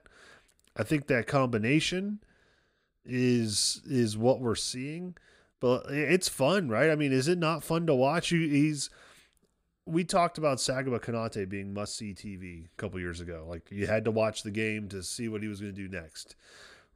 I think that combination is is what we're seeing. But it's fun, right? I mean, is it not fun to watch he's we talked about Sagaba Kanate being must-see TV a couple years ago. Like you had to watch the game to see what he was going to do next.